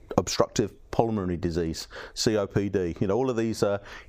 obstructive pulmonary disease copd you know all of these uh,